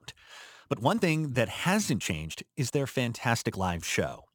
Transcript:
But one thing that hasn't changed is their fantastic live show.